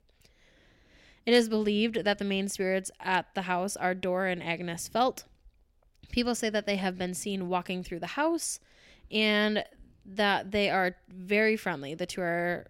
It is believed that the main spirits at the house are Dora and Agnes Felt. People say that they have been seen walking through the house and that they are very friendly the two are